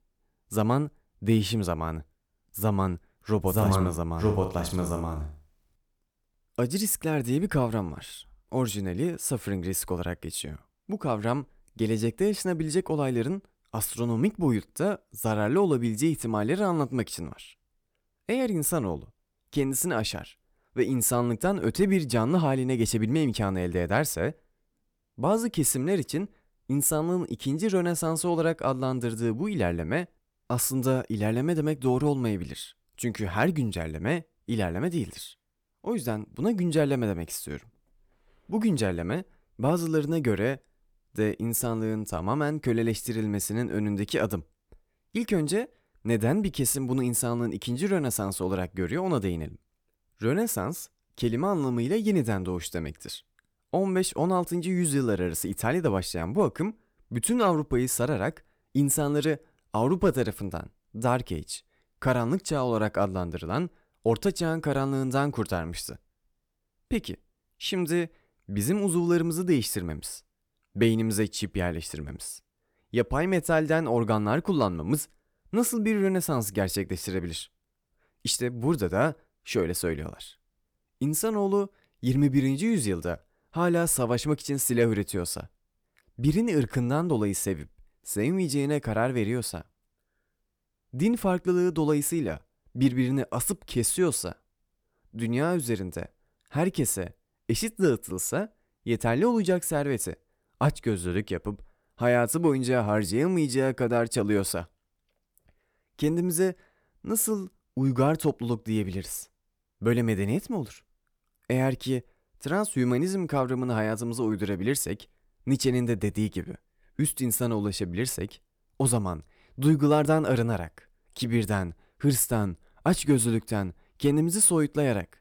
Zaman, değişim zamanı. Zaman, robotlaşma, zaman, zaman. robotlaşma zamanı. Acı riskler diye bir kavram var. Orjinali suffering risk olarak geçiyor. Bu kavram gelecekte yaşanabilecek olayların astronomik boyutta zararlı olabileceği ihtimalleri anlatmak için var. Eğer insanoğlu kendisini aşar ve insanlıktan öte bir canlı haline geçebilme imkanı elde ederse, bazı kesimler için insanlığın ikinci rönesansı olarak adlandırdığı bu ilerleme aslında ilerleme demek doğru olmayabilir. Çünkü her güncelleme ilerleme değildir. O yüzden buna güncelleme demek istiyorum. Bu güncelleme bazılarına göre de insanlığın tamamen köleleştirilmesinin önündeki adım. İlk önce neden bir kesim bunu insanlığın ikinci rönesansı olarak görüyor ona değinelim. Rönesans kelime anlamıyla yeniden doğuş demektir. 15-16. yüzyıllar arası İtalya'da başlayan bu akım bütün Avrupa'yı sararak insanları Avrupa tarafından Dark Age karanlık çağ olarak adlandırılan orta çağın karanlığından kurtarmıştı. Peki şimdi bizim uzuvlarımızı değiştirmemiz beynimize çip yerleştirmemiz, yapay metalden organlar kullanmamız nasıl bir rönesans gerçekleştirebilir? İşte burada da şöyle söylüyorlar. İnsanoğlu 21. yüzyılda hala savaşmak için silah üretiyorsa, birini ırkından dolayı sevip sevmeyeceğine karar veriyorsa, din farklılığı dolayısıyla birbirini asıp kesiyorsa, dünya üzerinde herkese eşit dağıtılsa, Yeterli olacak serveti Aç yapıp hayatı boyunca harcayamayacağı kadar çalıyorsa kendimize nasıl uygar topluluk diyebiliriz? Böyle medeniyet mi olur? Eğer ki transümanizm kavramını hayatımıza uydurabilirsek, Nietzsche'nin de dediği gibi üst insana ulaşabilirsek, o zaman duygulardan arınarak, kibirden, hırstan, aç gözülükten kendimizi soyutlayarak